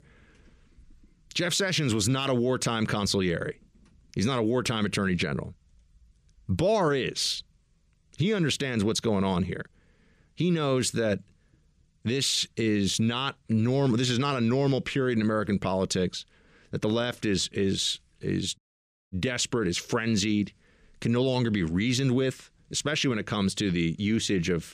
Jeff Sessions was not a wartime consiliary. He's not a wartime attorney general. Barr is he understands what's going on here. He knows that this is not normal this is not a normal period in American politics that the left is is is desperate, is frenzied, can no longer be reasoned with, especially when it comes to the usage of